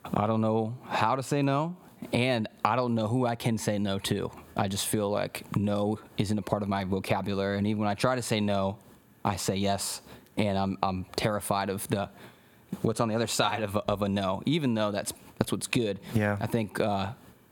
I don't know how to say no, and I don't know who I can say no to. I just feel like no isn't a part of my vocabulary, and even when I try to say no, I say yes, and I'm, I'm terrified of the what's on the other side of a, of a no, even though that's that's what's good. Yeah, I think